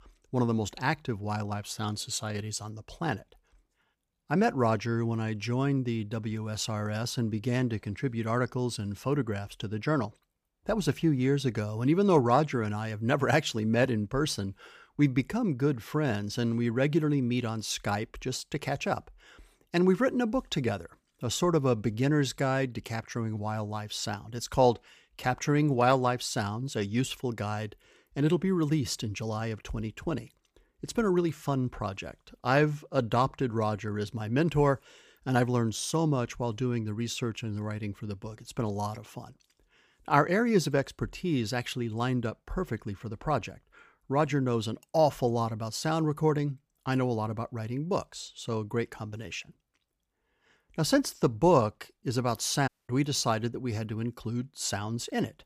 one of the most active wildlife sound societies on the planet. I met Roger when I joined the WSRS and began to contribute articles and photographs to the journal. That was a few years ago, and even though Roger and I have never actually met in person, We've become good friends and we regularly meet on Skype just to catch up. And we've written a book together, a sort of a beginner's guide to capturing wildlife sound. It's called Capturing Wildlife Sounds, a Useful Guide, and it'll be released in July of 2020. It's been a really fun project. I've adopted Roger as my mentor, and I've learned so much while doing the research and the writing for the book. It's been a lot of fun. Our areas of expertise actually lined up perfectly for the project. Roger knows an awful lot about sound recording. I know a lot about writing books, so a great combination. Now, since the book is about sound, we decided that we had to include sounds in it.